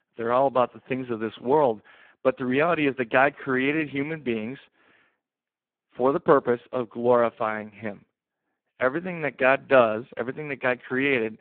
they're all about the things of this world but the reality is that God created human beings for the purpose of glorifying him everything that God does everything that God created